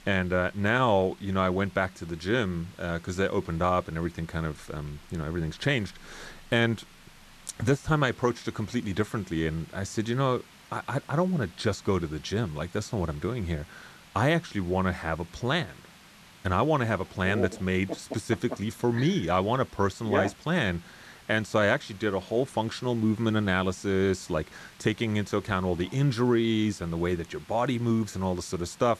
And uh, now, you know, I went back to the gym because uh, they opened up and everything kind of, um, you know, everything's changed. And this time I approached it completely differently. And I said, you know, I, I don't want to just go to the gym. Like that's not what I'm doing here. I actually want to have a plan. And I want to have a plan that's made specifically for me. I want a personalized yeah. plan, and so I actually did a whole functional movement analysis, like taking into account all the injuries and the way that your body moves and all this sort of